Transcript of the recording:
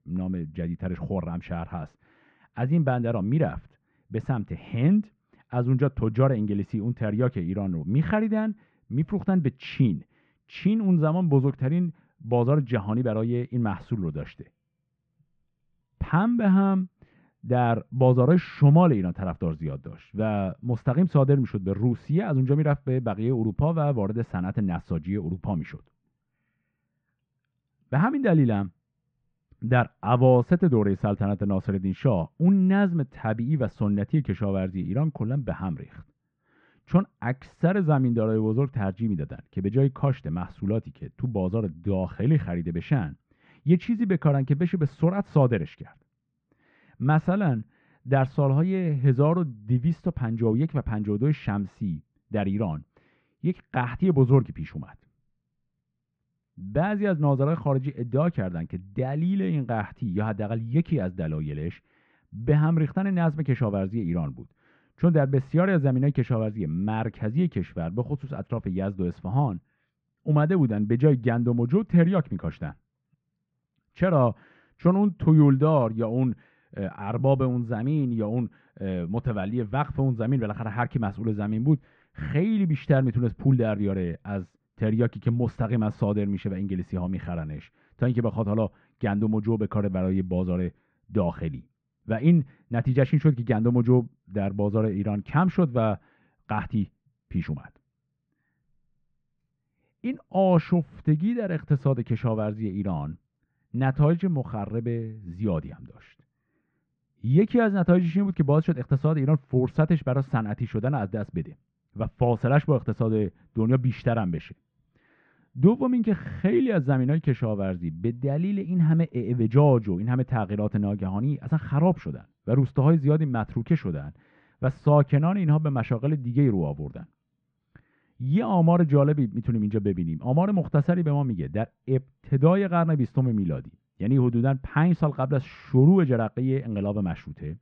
نام جدیدترش خورم شهر هست از این بندرها میرفت به سمت هند از اونجا تجار انگلیسی اون تریاک ایران رو میخریدن میفروختن به چین چین اون زمان بزرگترین بازار جهانی برای این محصول رو داشته پنبه هم در بازارهای شمال اینا طرفدار زیاد داشت و مستقیم صادر میشد به روسیه از اونجا میرفت به بقیه اروپا و وارد صنعت نساجی اروپا میشد به همین دلیلم در عواست دوره سلطنت ناصر شاه اون نظم طبیعی و سنتی کشاورزی ایران کلا به هم ریخت چون اکثر زمیندارای بزرگ ترجیح میدادند که به جای کاشت محصولاتی که تو بازار داخلی خریده بشن یه چیزی بکارن که بشه به سرعت صادرش کرد مثلا در سالهای 1251 و 52 شمسی در ایران یک قحطی بزرگ پیش اومد بعضی از ناظرهای خارجی ادعا کردند که دلیل این قحطی یا حداقل یکی از دلایلش به هم ریختن نظم کشاورزی ایران بود چون در بسیاری از زمینهای کشاورزی مرکزی کشور به خصوص اطراف یزد و اصفهان اومده بودند به جای گندم و جو تریاک می‌کاشتن چرا چون اون تویولدار یا اون ارباب اون زمین یا اون متولی وقف اون زمین بالاخره هر کی مسئول زمین بود خیلی بیشتر میتونست پول در بیاره از تریاکی که مستقیم از صادر میشه و انگلیسی ها میخرنش تا اینکه بخواد حالا گندم و جو به برای بازار داخلی و این نتیجهش این شد که گندم و جو در بازار ایران کم شد و قحطی پیش اومد این آشفتگی در اقتصاد کشاورزی ایران نتایج مخرب زیادی هم داشت یکی از نتایجش این بود که باعث شد اقتصاد ایران فرصتش برای صنعتی شدن از دست بده و فاصلش با اقتصاد دنیا بیشتر هم بشه دوم اینکه خیلی از زمین های کشاورزی به دلیل این همه اعوجاج و این همه تغییرات ناگهانی اصلا خراب شدن و روستاهای های زیادی متروکه شدن و ساکنان اینها به مشاقل دیگه رو آوردن یه آمار جالبی میتونیم اینجا ببینیم آمار مختصری به ما میگه در ابتدای قرن بیستم میلادی یعنی حدوداً پنج سال قبل از شروع جرقه انقلاب مشروطه